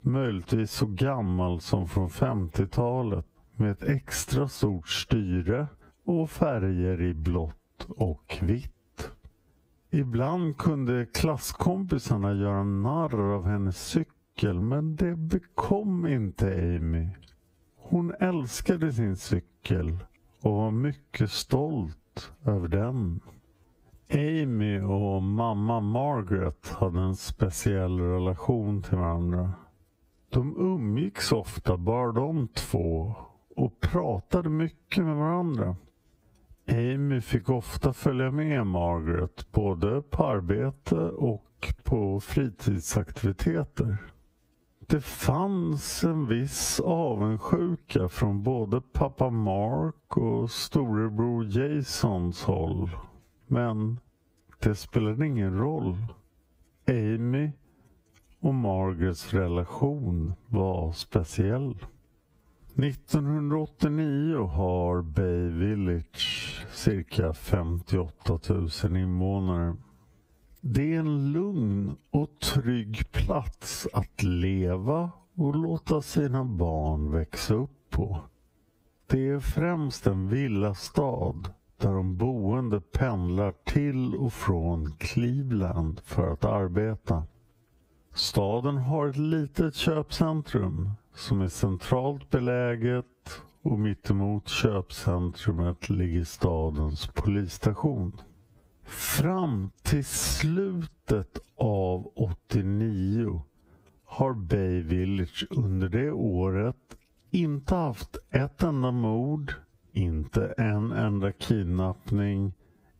möjligtvis så gammal som från 50-talet med ett extra stort styre och färger i blått och vitt. Ibland kunde klasskompisarna göra narr av hennes cykel men det bekom inte Amy. Hon älskade sin cykel och var mycket stolt över den. Amy och mamma Margaret hade en speciell relation till varandra. De umgicks ofta, bara de två, och pratade mycket med varandra. Amy fick ofta följa med Margaret både på arbete och på fritidsaktiviteter. Det fanns en viss avundsjuka från både pappa Mark och storebror Jasons håll, men det spelade ingen roll. Amy och Margarets relation var speciell. 1989 har Bay Village cirka 58 000 invånare. Det är en lugn och trygg plats att leva och låta sina barn växa upp på. Det är främst en villastad där de boende pendlar till och från Cleveland för att arbeta. Staden har ett litet köpcentrum som är centralt beläget och mittemot köpcentrumet ligger stadens polisstation. Fram till slutet av 89 har Bay Village under det året inte haft ett enda mord, inte en enda kidnappning,